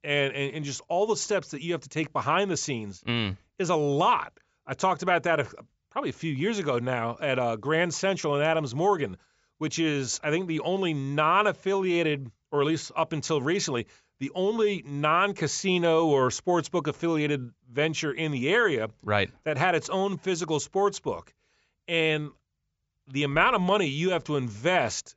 and, and, and just all the steps that you have to take behind the scenes mm. is a lot. I talked about that a, probably a few years ago now at uh, Grand Central and Adams Morgan, which is, I think, the only non affiliated, or at least up until recently the only non-casino or sportsbook-affiliated venture in the area right. that had its own physical sports book. And the amount of money you have to invest